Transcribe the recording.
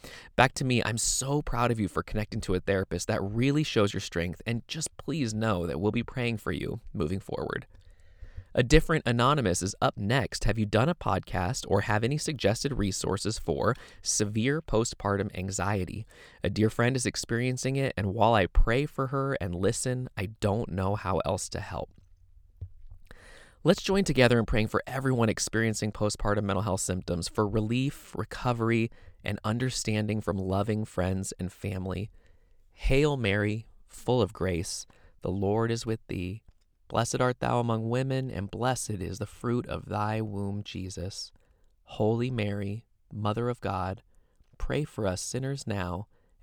Back to me, I'm so proud of you for connecting to a therapist. That really shows your strength and just please know that we'll be praying for you moving forward. A different anonymous is up next. Have you done a podcast or have any suggested resources for severe postpartum anxiety? A dear friend is experiencing it and while I pray for her and listen, I don't know how else to help. Let's join together in praying for everyone experiencing postpartum mental health symptoms for relief, recovery, and understanding from loving friends and family. Hail Mary, full of grace, the Lord is with thee. Blessed art thou among women, and blessed is the fruit of thy womb, Jesus. Holy Mary, Mother of God, pray for us sinners now